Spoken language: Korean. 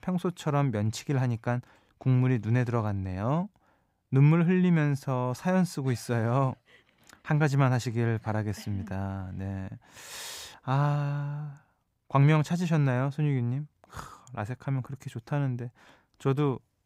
평소처럼 면치기를 하니까 국물이 눈에 들어갔네요. 눈물 흘리면서 사연 쓰고 있어요. 한 가지만 하시길 바라겠습니다. 네. 아... 광명 찾으셨나요, 손유기님? 라섹하면 그렇게 좋다는데 저도